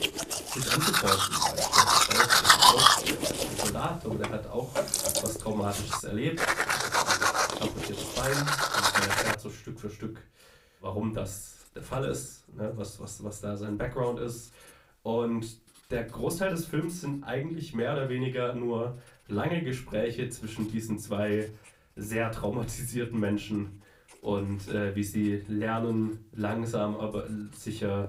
sich anzufreunden, weil stellt sich raus, der hat auch, der war jetzt kein Soldat, aber der hat auch was Traumatisches erlebt, er hat ein amputiertes Bein und man erfährt so Stück für Stück, Warum das der Fall ist, ne? was, was, was da sein Background ist. Und der Großteil des Films sind eigentlich mehr oder weniger nur lange Gespräche zwischen diesen zwei sehr traumatisierten Menschen und äh, wie sie lernen, langsam aber sicher